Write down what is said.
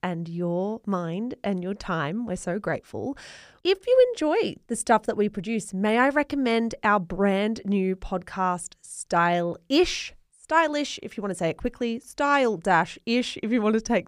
and your mind and your time. We're so grateful. If you enjoy the stuff that we produce, may I recommend our brand new podcast, Style Ish, stylish if you want to say it quickly, Style Dash Ish if you want to